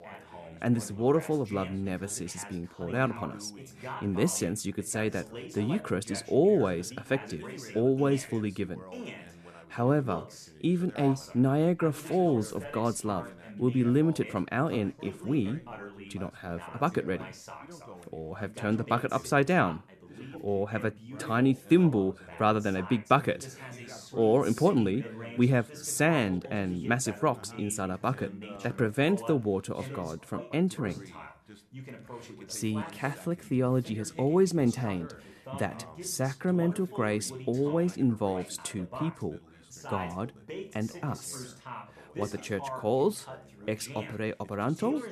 and this waterfall of love never ceases being poured out upon us. In this sense, you could say that the Eucharist is always effective, always fully given. However, even a Niagara Falls of God's love will be limited from our end if we do not have a bucket ready, or have turned the bucket upside down, or have a tiny thimble rather than a big bucket, or importantly, we have sand and massive rocks inside our bucket that prevent the water of God from entering. See, Catholic theology has always maintained that sacramental grace always involves two people, God and us. What the Church calls ex opere operanto,